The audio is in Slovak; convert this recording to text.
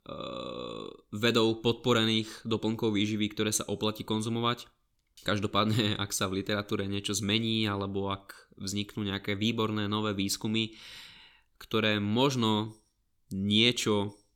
vedou podporených doplnkov výživy, ktoré sa oplatí konzumovať každopádne ak sa v literatúre niečo zmení alebo ak vzniknú nejaké výborné nové výskumy ktoré možno niečo